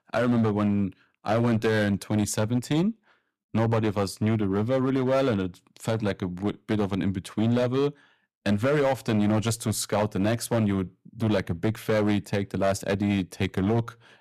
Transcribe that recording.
I remember when I went there in 2017, nobody of us knew the river really well, and it felt like a w- bit of an in between level. And very often, you know, just to scout the next one, you would do like a big ferry, take the last eddy, take a look,